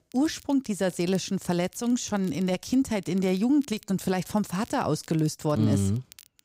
Ursprung dieser seelischen Verletzung schon in der Kindheit, in der Jugend liegt und vielleicht vom Vater ausgelöst worden ist. Mhm.